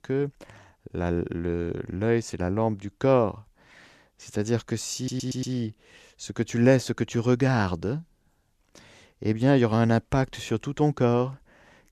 que la, le, l'œil, c'est la lampe du corps. C'est-à-dire que si ce que tu laisses, ce que tu regardes, eh bien, il y aura un impact sur tout ton corps